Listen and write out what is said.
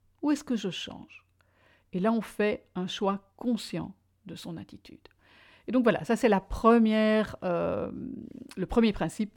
ou est-ce que je change Et là, on fait un choix conscient de son attitude. Et donc voilà, ça c'est la première, euh, le premier